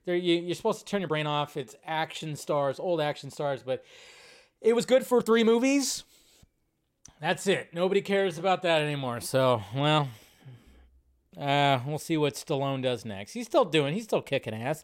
they are you are supposed to turn your brain off it's action stars old action stars but it was good for three movies that's it nobody cares about that anymore so well, uh, we'll see what Stallone does next. He's still doing, he's still kicking ass.